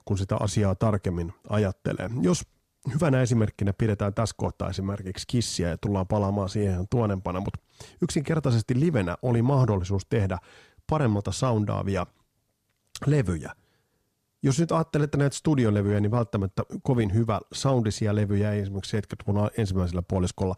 kun sitä asiaa tarkemmin ajattelee. Jos Hyvänä esimerkkinä pidetään tässä kohtaa esimerkiksi kissiä ja tullaan palaamaan siihen ihan tuonempana, mutta yksinkertaisesti livenä oli mahdollisuus tehdä paremmalta soundaavia levyjä. Jos nyt ajattelette näitä studiolevyjä, niin välttämättä kovin hyvä soundisia levyjä esimerkiksi 70 ensimmäisellä puoliskolla